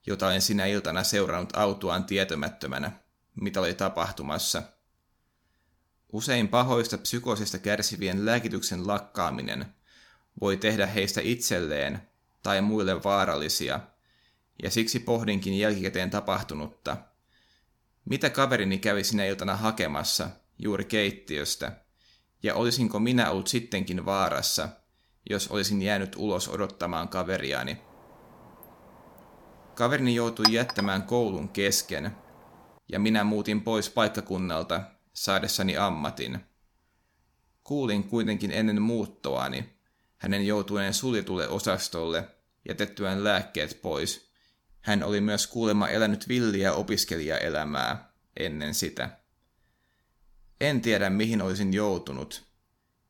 jota olen sinä iltana seurannut autuaan tietämättömänä, mitä oli tapahtumassa. Usein pahoista psykoosista kärsivien lääkityksen lakkaaminen voi tehdä heistä itselleen tai muille vaarallisia. Ja siksi pohdinkin jälkikäteen tapahtunutta. Mitä kaverini kävi sinä iltana hakemassa, juuri keittiöstä? Ja olisinko minä ollut sittenkin vaarassa, jos olisin jäänyt ulos odottamaan kaveriani? Kaverini joutui jättämään koulun kesken, ja minä muutin pois paikkakunnalta saadessani ammatin. Kuulin kuitenkin ennen muuttoani hänen joutuneen suljetulle osastolle jätettyään lääkkeet pois. Hän oli myös kuulemma elänyt villiä opiskelijaelämää ennen sitä. En tiedä, mihin olisin joutunut,